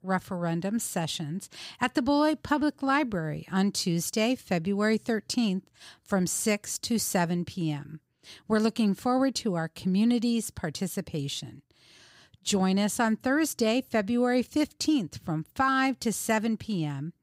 referendum sessions at the Beloit Public Library on Tuesday, February 13th from 6 to 7 p.m. We're looking forward to our community's participation. Join us on Thursday, February 15th from 5 to 7 p.m.